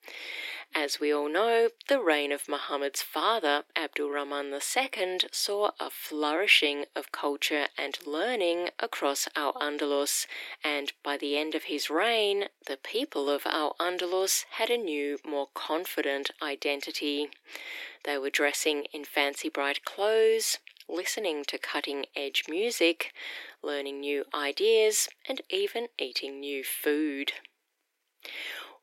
As we all know, the reign of Muhammad's father, Abdul Rahman II, saw a flourishing of culture and learning across al Andalus, and by the end of his reign, the people of al Andalus had a new, more confident identity. They were dressing in fancy bright clothes, listening to cutting edge music, learning new ideas, and even eating new food.